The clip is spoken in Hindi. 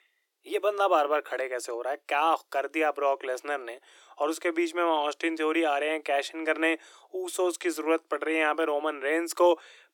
ये बंदा बार बार खड़े कैसे हो रहा है क्या कर दिया ब्रॉक लेसनर ने और उसके बीच में वहाँ ऑस्टिन थ्योरी आ रहे हैं कैश इन करने ऊसो की ज़रूरत पड़ रही है यहाँ पे रोमन रेंस को